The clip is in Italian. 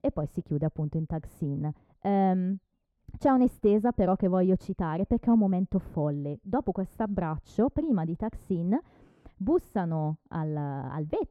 e poi si chiude appunto in Taxin. Um, c'è un'estesa, però, che voglio citare perché è un momento folle. Dopo questo abbraccio, prima di Taxi, bussano al, al